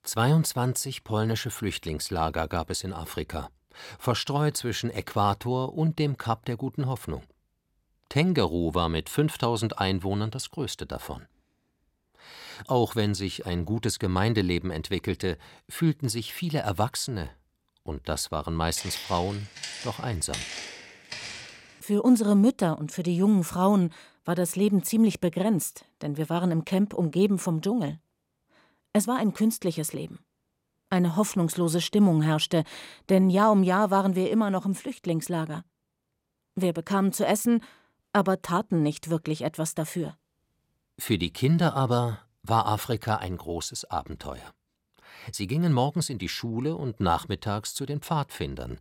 22 polnische Flüchtlingslager gab es in Afrika, verstreut zwischen Äquator und dem Kap der Guten Hoffnung. Tengeru war mit 5000 Einwohnern das größte davon. Auch wenn sich ein gutes Gemeindeleben entwickelte, fühlten sich viele Erwachsene, und das waren meistens Frauen, doch einsam. Für unsere Mütter und für die jungen Frauen war das Leben ziemlich begrenzt, denn wir waren im Camp umgeben vom Dschungel. Es war ein künstliches Leben. Eine hoffnungslose Stimmung herrschte, denn Jahr um Jahr waren wir immer noch im Flüchtlingslager. Wir bekamen zu essen, aber taten nicht wirklich etwas dafür. Für die Kinder aber war Afrika ein großes Abenteuer. Sie gingen morgens in die Schule und nachmittags zu den Pfadfindern,